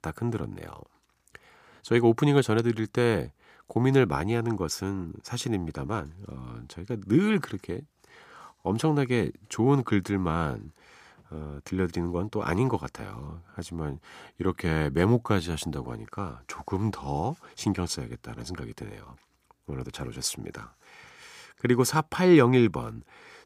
흔들었네요. 저희가 오프닝을 전해드릴 때 고민을 많이 하는 것은 사실입니다만, 어, 저희가 늘 그렇게 엄청나게 좋은 글들만, 어, 들려드리는 건또 아닌 것 같아요. 하지만 이렇게 메모까지 하신다고 하니까 조금 더 신경 써야겠다는 생각이 드네요. 오늘도 잘 오셨습니다. 그리고 4801번.